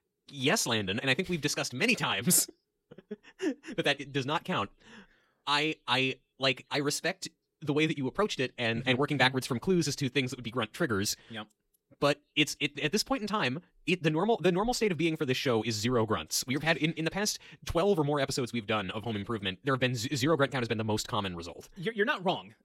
Yes, Landon, and I think we've discussed many times but that that does not count. I, I like. I respect. The way that you approached it, and, mm-hmm. and working backwards from clues as to things that would be grunt triggers, yeah. But it's it at this point in time, it, the normal the normal state of being for this show is zero grunts. We've had in, in the past twelve or more episodes we've done of Home Improvement, there have been z- zero grunt count has been the most common result. You're, you're not wrong,